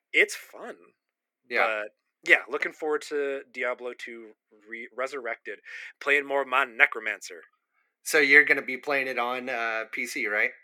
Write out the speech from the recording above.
it's fun yeah but yeah looking forward to diablo 2 re- resurrected playing more of my necromancer so you're gonna be playing it on uh pc right